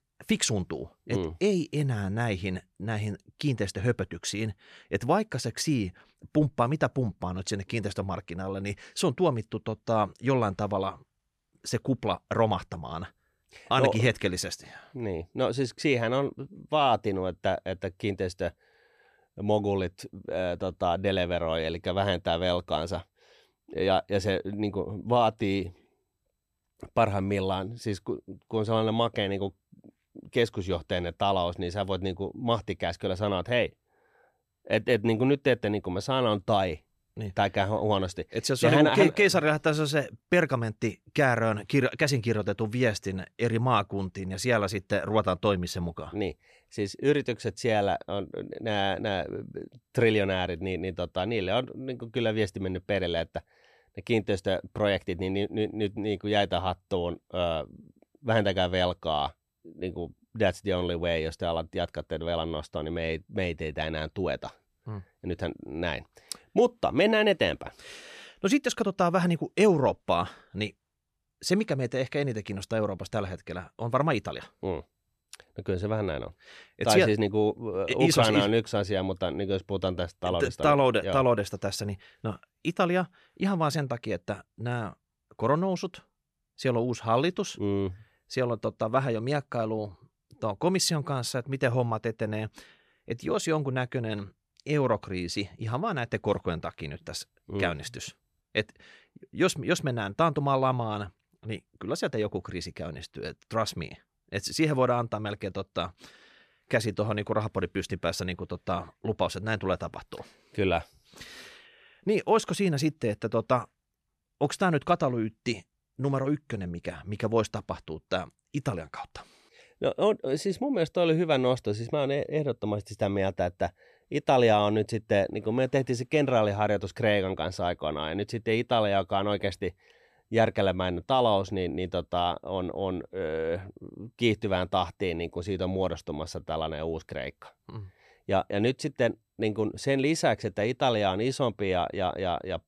fiksuntuu, että mm. ei enää näihin, näihin kiinteistöhöpötyksiin, että vaikka se Xii pumppaa, mitä pumppaa nyt sinne kiinteistömarkkinalle, niin se on tuomittu tota, jollain tavalla se kupla romahtamaan, ainakin no, hetkellisesti. Niin, no siis XIhän on vaatinut, että, että kiinteistö... Mogulit äh, tota, deleveroi, eli vähentää velkaansa ja, ja se niin kuin vaatii parhaimmillaan, siis kun, kun on sellainen makein niin keskusjohtajainen talous, niin sä voit niin kuin mahtikäskyllä sanoa, että hei, et, et, niin kuin nyt teette niin kuin mä sanon tai. Niin. Tai käy huonosti. Et se, se on, hän, ke, keisari pergamenttikäärön käsinkirjoitetun viestin eri maakuntiin ja siellä sitten ruvetaan toimia mukaan. Niin. Siis yritykset siellä, on, nämä, nä triljonäärit, niin, niin tota, niille on niin kuin kyllä viesti mennyt perille, että ne kiinteistöprojektit, niin, niin nyt niin jäitä hattuun, ö, vähentäkää velkaa, niin kuin that's the only way, jos te alat jatkaa teidän niin me ei, me ei teitä enää tueta. Hmm. Ja näin. Mutta mennään eteenpäin. No sitten jos katsotaan vähän niin kuin Eurooppaa, niin se mikä meitä ehkä eniten kiinnostaa Euroopassa tällä hetkellä on varmaan Italia. Hmm. No kyllä se vähän näin on. Et tai siellä, siis niin kuin, uh, isos, Ukraina isos, on yksi asia, mutta niin kuin, jos puhutaan tästä taloudesta tässä, niin Italia ihan vain sen takia, että nämä koronousut, siellä on uusi hallitus, siellä on vähän jo miekkailua komission kanssa, että miten hommat etenee. Että jos näköinen eurokriisi ihan vaan näiden korkojen takia nyt tässä mm. käynnistys. Et jos, jos mennään taantumaan lamaan, niin kyllä sieltä joku kriisi käynnistyy, et trust me. Et siihen voidaan antaa melkein tota, käsi tuohon niin pystin päässä niinku tota, lupaus, että näin tulee tapahtua. Kyllä. Niin, olisiko siinä sitten, että tota, onko tämä nyt katalyytti numero ykkönen, mikä, mikä voisi tapahtua tää Italian kautta? No, on, siis mun mielestä toi oli hyvä nosto. Siis mä oon ehdottomasti sitä mieltä, että Italia on nyt sitten, niin kuin me tehtiin se generaaliharjoitus Kreikan kanssa aikoinaan ja nyt sitten Italia, joka on oikeasti järkelemäinen talous, niin, niin tota on, on ö, kiihtyvään tahtiin niin kuin siitä on muodostumassa tällainen uusi Kreikka. Mm. Ja, ja nyt sitten niin kuin sen lisäksi, että Italia on isompi ja, ja, ja